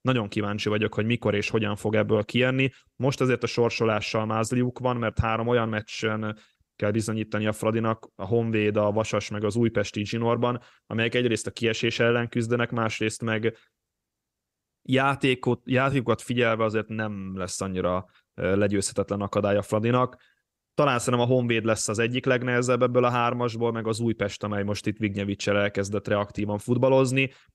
Nagyon kíváncsi vagyok, hogy mikor és hogyan fog ebből kijönni. Most azért a sorsolással mázliuk van, mert három olyan meccsen kell bizonyítani a Fradinak, a Honvéd, a Vasas, meg az Újpesti zsinórban, amelyek egyrészt a kiesés ellen küzdenek, másrészt meg játékot, játékokat figyelve azért nem lesz annyira legyőzhetetlen akadály a Fradinak. Talán szerintem a Honvéd lesz az egyik legnehezebb ebből a hármasból, meg az Újpest, amely most itt Vignyevicsel elkezdett reaktívan futbalozni.